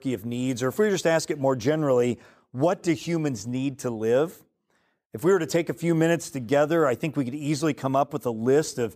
of needs, or if we were just to ask it more generally, what do humans need to live? If we were to take a few minutes together, I think we could easily come up with a list of